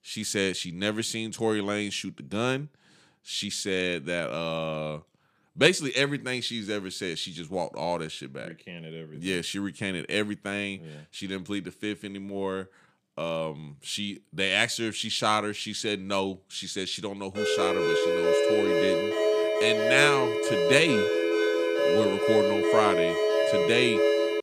She said she never seen Tori Lane shoot the gun. She said that uh basically everything she's ever said, she just walked all that shit back. Recanted everything. Yeah, she recanted everything. Yeah. She didn't plead the fifth anymore. Um she they asked her if she shot her, she said no. She said she don't know who shot her, but she knows Tori didn't. And now today we're recording on Friday. Today mm-hmm.